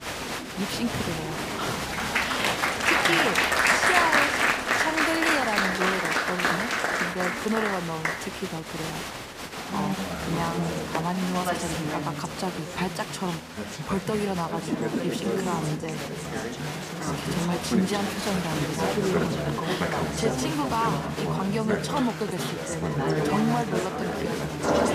립싱크를 해요. 특히 시야의 샤... 샹델리에라는 노래가 있거든요. 근데 그 노래만 넣으면 특히 더 그래요. 어 그냥 가만히 누워서 잘 있다가 갑자기 발작처럼 벌떡 일어나가지고 립싱크를 하는데 그게 정말 진지한 표정이라는 거죠. 제 친구가 이 광경을 처음 목격했을 때는 정말 놀랐던 기억이 나네요.